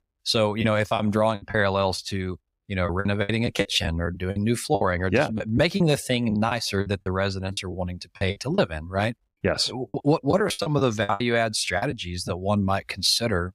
So you know if I'm drawing parallels to you know, renovating a kitchen or doing new flooring or yeah. just making the thing nicer that the residents are wanting to pay to live in, right? Yes. What What are some of the value add strategies that one might consider